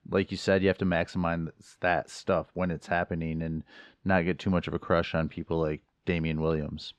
like you said you have to maximize that stuff when it's happening and not get too much of a crush on people like damian williams